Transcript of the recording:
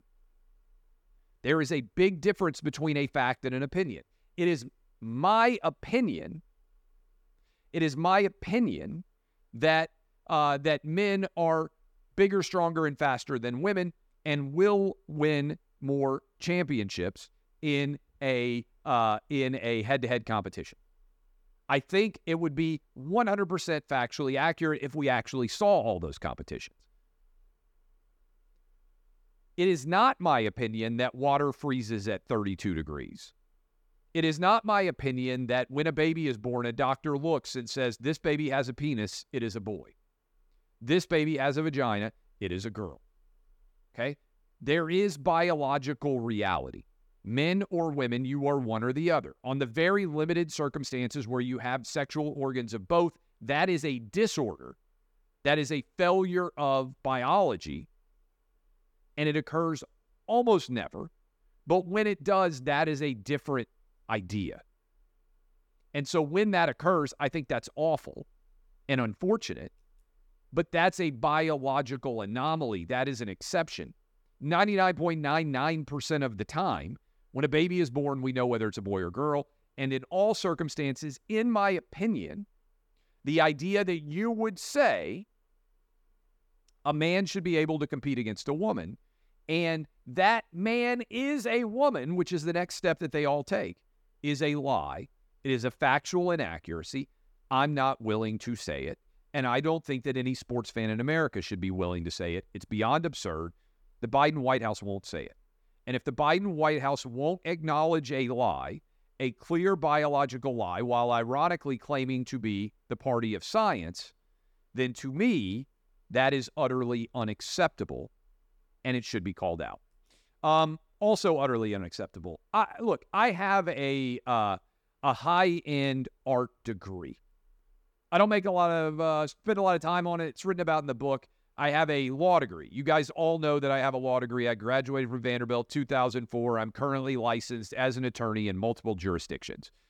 There is a big difference between a fact and an opinion. It is my opinion. It is my opinion that uh, that men are bigger, stronger, and faster than women, and will win more championships in a uh, in a head-to-head competition. I think it would be 100% factually accurate if we actually saw all those competitions. It is not my opinion that water freezes at 32 degrees. It is not my opinion that when a baby is born, a doctor looks and says, This baby has a penis, it is a boy. This baby has a vagina, it is a girl. Okay? There is biological reality. Men or women, you are one or the other. On the very limited circumstances where you have sexual organs of both, that is a disorder. That is a failure of biology. And it occurs almost never. But when it does, that is a different. Idea. And so when that occurs, I think that's awful and unfortunate, but that's a biological anomaly. That is an exception. 99.99% of the time, when a baby is born, we know whether it's a boy or girl. And in all circumstances, in my opinion, the idea that you would say a man should be able to compete against a woman and that man is a woman, which is the next step that they all take. Is a lie. It is a factual inaccuracy. I'm not willing to say it. And I don't think that any sports fan in America should be willing to say it. It's beyond absurd. The Biden White House won't say it. And if the Biden White House won't acknowledge a lie, a clear biological lie, while ironically claiming to be the party of science, then to me, that is utterly unacceptable and it should be called out. Um, also, utterly unacceptable. I, look, I have a uh, a high end art degree. I don't make a lot of uh, spend a lot of time on it. It's written about in the book. I have a law degree. You guys all know that I have a law degree. I graduated from Vanderbilt, 2004. I'm currently licensed as an attorney in multiple jurisdictions.